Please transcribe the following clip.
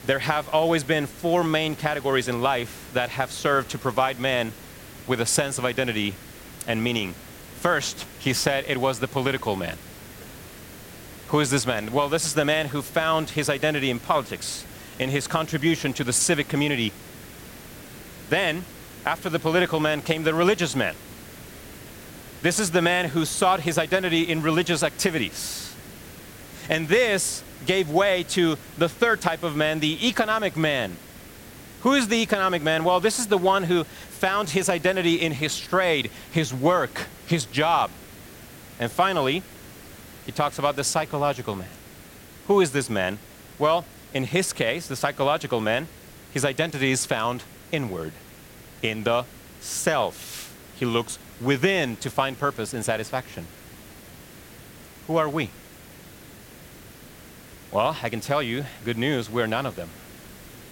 there have always been four main categories in life that have served to provide men with a sense of identity and meaning. First, he said it was the political man. Who is this man? Well, this is the man who found his identity in politics, in his contribution to the civic community. Then, after the political man came the religious man. This is the man who sought his identity in religious activities. And this gave way to the third type of man, the economic man. Who is the economic man? Well, this is the one who found his identity in his trade, his work, his job. And finally, he talks about the psychological man. Who is this man? Well, in his case, the psychological man, his identity is found inward, in the self. He looks within to find purpose and satisfaction. Who are we? Well, I can tell you good news. We're none of them.